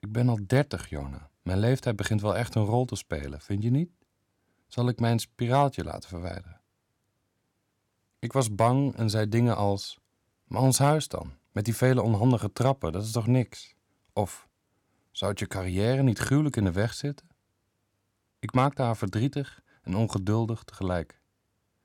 Ik ben al dertig, Jona. Mijn leeftijd begint wel echt een rol te spelen, vind je niet? Zal ik mijn spiraaltje laten verwijderen? Ik was bang en zei dingen als... Maar ons huis dan, met die vele onhandige trappen, dat is toch niks? Of... Zou het je carrière niet gruwelijk in de weg zitten? Ik maakte haar verdrietig en ongeduldig tegelijk.